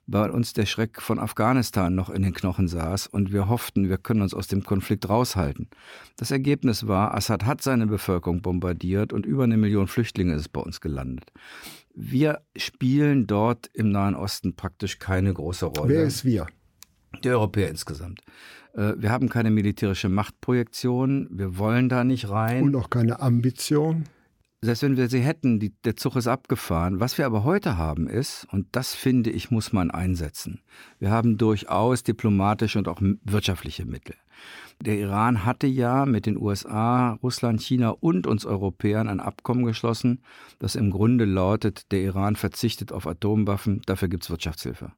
Weil uns der Schreck von Afghanistan noch in den Knochen saß und wir hofften, wir können uns aus dem Konflikt raushalten. Das Ergebnis war, Assad hat seine Bevölkerung bombardiert und über eine Million Flüchtlinge ist bei uns gelandet. Wir spielen dort im Nahen Osten praktisch keine große Rolle. Wer ist wir? Die Europäer insgesamt. Wir haben keine militärische Machtprojektion, wir wollen da nicht rein. Und auch keine Ambition. Selbst das heißt, wenn wir sie hätten, die, der Zug ist abgefahren. Was wir aber heute haben ist, und das finde ich, muss man einsetzen. Wir haben durchaus diplomatische und auch wirtschaftliche Mittel. Der Iran hatte ja mit den USA, Russland, China und uns Europäern ein Abkommen geschlossen, das im Grunde lautet, der Iran verzichtet auf Atomwaffen, dafür gibt es Wirtschaftshilfe.